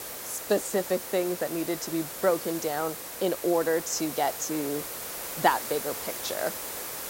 specific things that needed to be broken down in order to get to that bigger picture